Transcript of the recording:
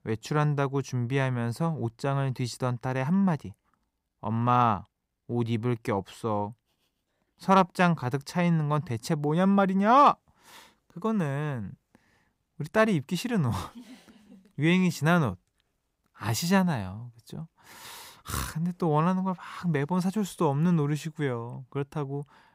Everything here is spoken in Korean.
외출한다고 준비하면서 옷장을 뒤지던 딸의 한마디 엄마 옷 입을 게 없어. 서랍장 가득 차 있는 건 대체 뭐냔 말이냐 그거는 우리 딸이 입기 싫은 옷, 유행이 지난 옷 아시잖아요, 그렇죠? 아, 근데 또 원하는 걸막 매번 사줄 수도 없는 노릇이고요. 그렇다고